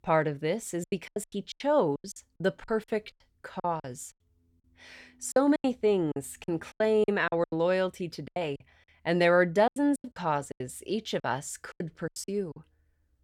Part of this is because he chose the perfect cause. So many things can claim our loyalty today. And there are dozens of causes each of us could pursue.